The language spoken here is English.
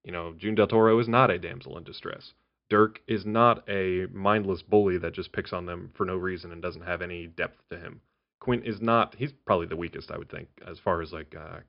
you know june del toro is not a damsel in distress dirk is not a mindless bully that just picks on them for no reason and doesn't have any depth to him quint is not he's probably the weakest i would think as far as like uh